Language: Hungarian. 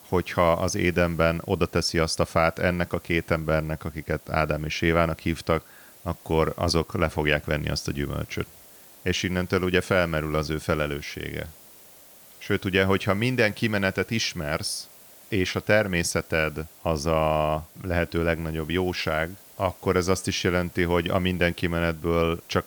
hogyha az Édenben oda teszi azt a fát ennek a két embernek, akiket Ádám és Évának hívtak, akkor azok le fogják venni azt a gyümölcsöt. És innentől ugye felmerül az ő felelőssége. Sőt, ugye, hogyha minden kimenetet ismersz, és a természeted az a lehető legnagyobb jóság, akkor ez azt is jelenti, hogy a minden kimenetből